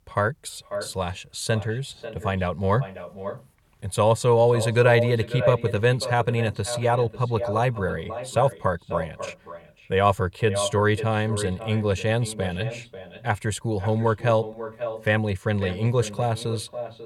parks slash centers to find out more. It's also always a good idea to keep up with events happening at the Seattle Public Library South Park branch. They offer kids' story times in English and Spanish, after school homework help, family friendly English classes,